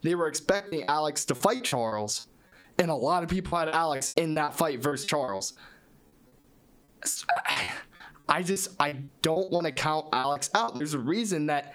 they were expecting Alex to fight Charles, and a lot of people had Alex in that fight versus Charles. I just I don't want to count Alex out. There's a reason that,